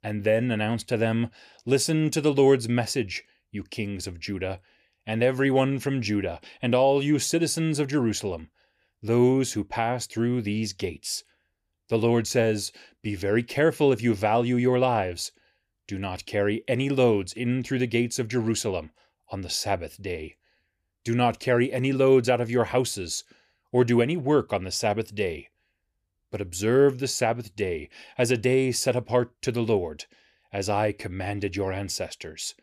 And then announce to them, Listen to the Lord's message, you kings of Judah, and everyone from Judah, and all you citizens of Jerusalem, those who pass through these gates. The Lord says, Be very careful if you value your lives. Do not carry any loads in through the gates of Jerusalem on the Sabbath day. Do not carry any loads out of your houses, or do any work on the Sabbath day, but observe the Sabbath day as a day set apart to the Lord, as I commanded your ancestors.